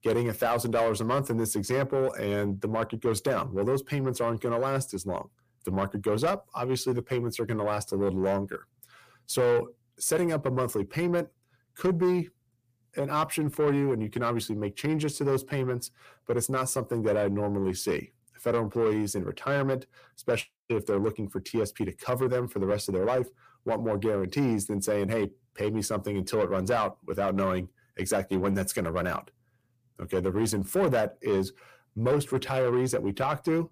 getting $1,000 a month in this example and the market goes down, well, those payments aren't going to last as long. If the market goes up, obviously, the payments are going to last a little longer. So, setting up a monthly payment could be an option for you, and you can obviously make changes to those payments, but it's not something that I normally see federal employees in retirement especially if they're looking for tsp to cover them for the rest of their life want more guarantees than saying hey pay me something until it runs out without knowing exactly when that's going to run out okay the reason for that is most retirees that we talk to